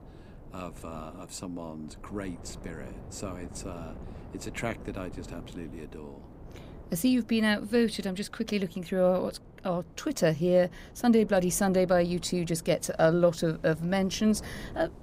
of, uh, of someone's great spirit so it's a uh, it's a track that I just absolutely adore I see you've been outvoted I'm just quickly looking through what's our Twitter here, Sunday bloody Sunday by U2 just gets a lot of, of mentions. Uh,